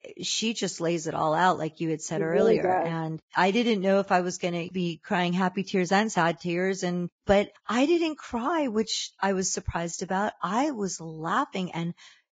she just lays it all out like you had said You're earlier really and i didn't know if i was going to be crying happy tears and sad tears and but i didn't cry which i was surprised about i was laughing and